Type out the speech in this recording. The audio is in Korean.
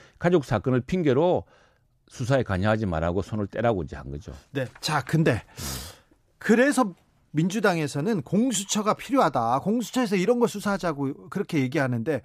가족 사건을 핑계로 수사에 관여하지 말라고 손을 떼라고 이제 한 거죠. 네. 자, 근데 그래서. 민주당에서는 공수처가 필요하다. 공수처에서 이런 거 수사하자고 그렇게 얘기하는데